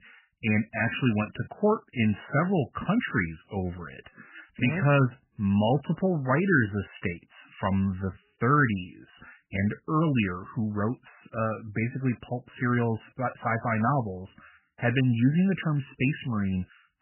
and actually went to court in several countries over it because right. multiple writers' estates from the 30s and earlier, who wrote uh, basically pulp serial sci fi novels, had been using the term Space Marine.